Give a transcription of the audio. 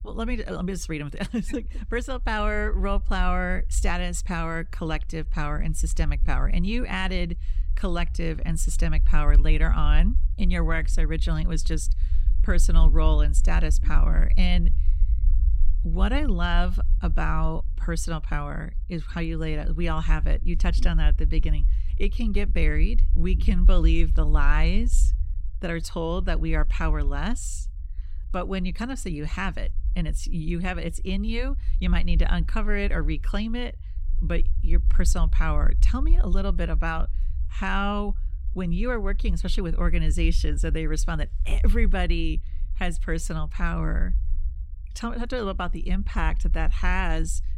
well, let me just read them. It's like personal power, role power, status power, collective power, and systemic power. And you added collective and systemic power later on in your work. So originally it was just personal role and status power. And what I love about personal power is how you laid it out. We all have it. You touched on that at the beginning. It can get buried. We can believe the lies that are told that we are powerless. But when you kind of say you have it, and it's you have It's in you. You might need to uncover it or reclaim it. But your personal power. Tell me a little bit about how, when you are working, especially with organizations, that they respond that everybody has personal power. Tell talk to me a little about the impact that that has